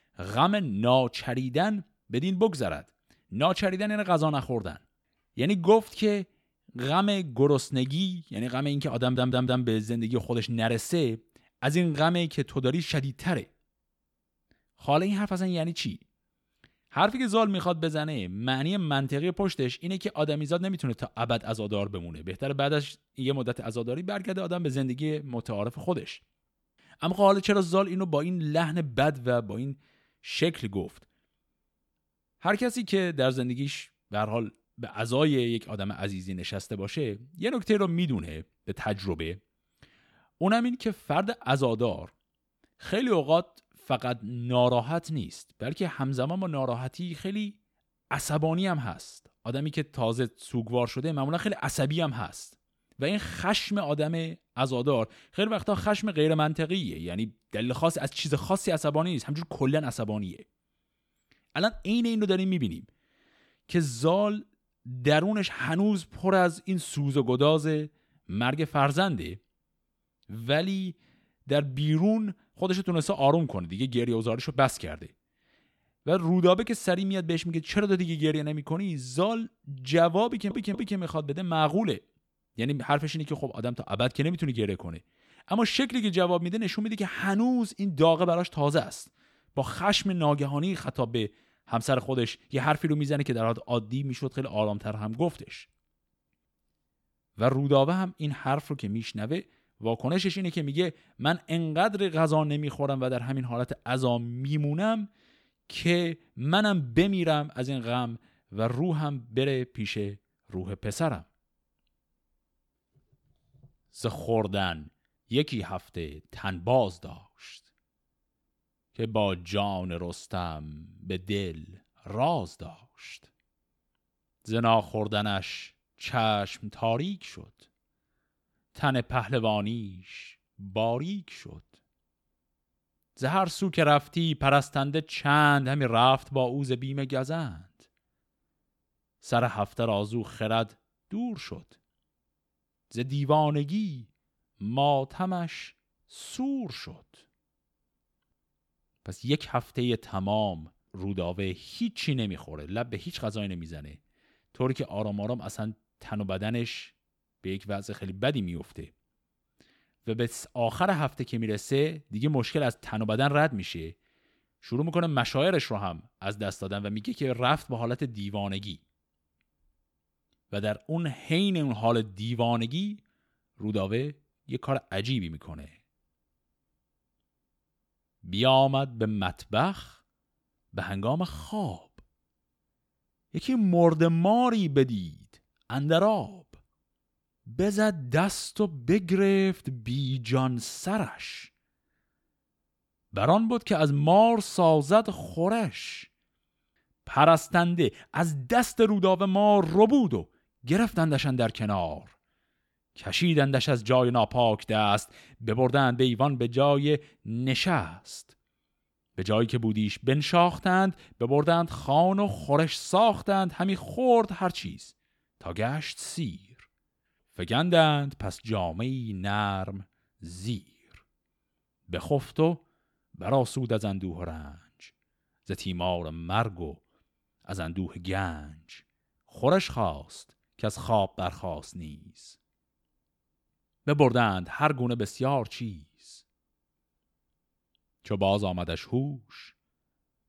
غم ناچریدن بدین بگذرد ناچریدن یعنی غذا نخوردن یعنی گفت که غم گرسنگی یعنی غم اینکه آدم به زندگی خودش نرسه از این غمی ای که تو داری شدیدتره حالا این حرف اصلا یعنی چی حرفی که زال میخواد بزنه معنی منطقی پشتش اینه که آدمیزاد نمیتونه تا ابد عزادار بمونه بهتر بعدش یه مدت ازاداری برگرده آدم به زندگی متعارف خودش اما حالا چرا زال اینو با این لحن بد و با این شکل گفت هر کسی که در زندگیش به حال به عزای یک آدم عزیزی نشسته باشه یه نکته رو میدونه به تجربه اونم این که فرد عزادار خیلی اوقات فقط ناراحت نیست بلکه همزمان با ناراحتی خیلی عصبانی هم هست آدمی که تازه سوگوار شده معمولا خیلی عصبی هم هست و این خشم آدم عزادار خیلی وقتا خشم غیر منطقیه یعنی دل خاص از چیز خاصی عصبانی نیست همچون کلا عصبانیه الان عین این رو داریم میبینیم که زال درونش هنوز پر از این سوز و گداز مرگ فرزنده ولی در بیرون خودش تونسته آروم کنه دیگه گریه رو بس کرده و رودابه که سری میاد بهش میگه چرا تو دیگه گریه نمیکنی زال جوابی که میخواد بده معقوله یعنی حرفش اینه که خب آدم تا ابد که نمیتونه گریه کنه اما شکلی که جواب میده نشون میده که هنوز این داغه براش تازه است با خشم ناگهانی خطاب به همسر خودش یه حرفی رو میزنه که در حد عادی میشد خیلی آرامتر هم گفتش و رودابه هم این حرف رو که میشنوه واکنشش اینه که میگه من انقدر غذا نمیخورم و در همین حالت عذا میمونم که منم بمیرم از این غم و روحم بره پیش روح پسرم سه خوردن یکی هفته تن باز داشت که با جان رستم به دل راز داشت زنا خوردنش چشم تاریک شد تن پهلوانیش باریک شد زهر سو که رفتی پرستنده چند همی رفت با اوز بیمه گزند سر هفته رازو خرد دور شد ز دیوانگی ماتمش سور شد پس یک هفته تمام روداوه هیچی نمیخوره لب به هیچ غذایی نمیزنه طوری که آرام آرام اصلا تن و بدنش به یک وضع خیلی بدی میفته و به آخر هفته که میرسه دیگه مشکل از تن و بدن رد میشه شروع میکنه مشایرش رو هم از دست دادن و میگه که رفت به حالت دیوانگی و در اون حین اون حال دیوانگی روداوه یه کار عجیبی میکنه بیامد به مطبخ به هنگام خواب یکی ماری بدید اندراب بزد دست و بگرفت بی جان سرش بران بود که از مار سازد خورش پرستنده از دست روداوه مار رو بود و گرفتندشن در کنار کشیدندش از جای ناپاک دست ببردند به ایوان به جای نشست به جایی که بودیش بنشاختند ببردند خان و خورش ساختند همی خورد هر چیز تا گشت سیر فگندند پس جامعی نرم زیر به و براسود سود از اندوه رنج ز تیمار مرگ و از اندوه گنج خورش خواست که از خواب برخاست نیز ببردند هر گونه بسیار چیز چو باز آمدش هوش